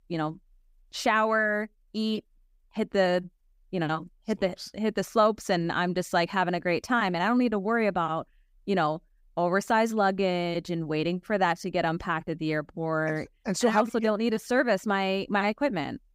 you know, shower, eat, hit the, you know, Hit the slopes. hit the slopes, and I'm just like having a great time, and I don't need to worry about, you know, oversized luggage and waiting for that to get unpacked at the airport. And, and so, I how also do don't get, need to service my my equipment.